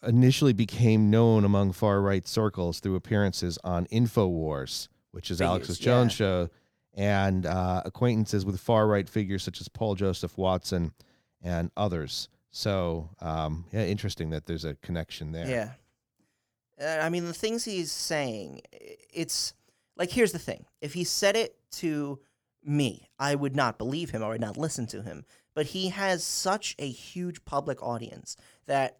initially became known among far right circles through appearances on Infowars, which is Alex's yeah. Jones show and uh acquaintances with far right figures such as Paul Joseph Watson and others so um yeah interesting that there's a connection there yeah. I mean the things he's saying it's like here's the thing if he said it to me I would not believe him I would not listen to him but he has such a huge public audience that